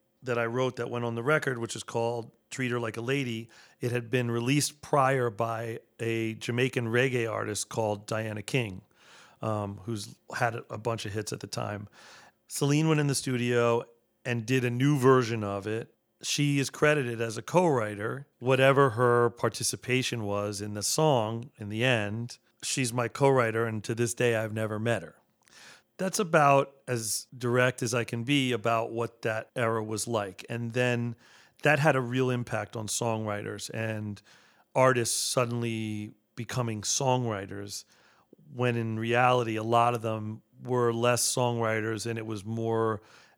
that I wrote that went on the record, which is called "Treat Her Like a Lady," it had been released prior by a Jamaican reggae artist called Diana King, um, who's had a bunch of hits at the time. Celine went in the studio and did a new version of it. She is credited as a co writer, whatever her participation was in the song in the end. She's my co writer, and to this day, I've never met her. That's about as direct as I can be about what that era was like, and then that had a real impact on songwriters and artists suddenly becoming songwriters. When in reality, a lot of them were less songwriters, and it was more.